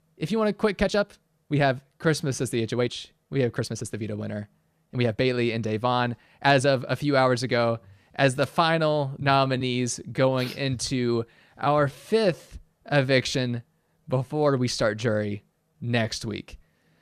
If you want a quick catch up, we have Christmas as the Hoh. We have Christmas as the Vita winner, and we have Bailey and Davon as of a few hours ago as the final nominees going into our fifth eviction before we start jury next week